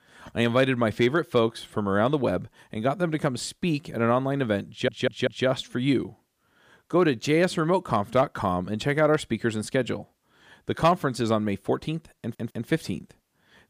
I invited my favorite folks from around the web and got them to come speak at an online event just for you. Go to jsremoteconf.com and check out our speakers and schedule. The conference is on May 14th and 15th.